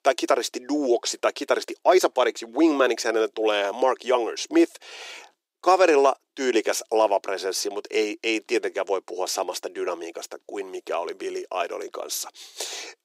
tai kitaristi duoksi, tai kitaristi aisapariksi, wingmaniksi hänelle tulee Mark Younger-Smith. Kaverilla... Ylikäs lavapresessi, mutta ei, ei tietenkään voi puhua samasta dynamiikasta kuin mikä oli Billy Idolin kanssa.